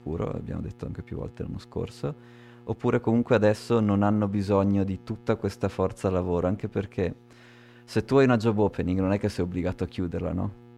abbiamo detto anche più volte l'anno scorso, oppure comunque adesso non hanno bisogno di tutta questa forza lavoro, anche perché se tu hai una job opening non è che sei obbligato a chiuderla, no?